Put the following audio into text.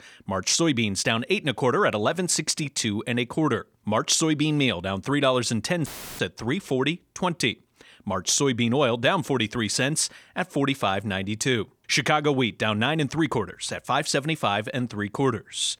March soybeans down eight and a quarter at eleven sixty-two and a quarter. March soybean meal down three dollars and ten at $3.40.20. March soybean oil down forty three cents at forty five ninety two. Chicago wheat down nine and three quarters at five seventy five and three quarters.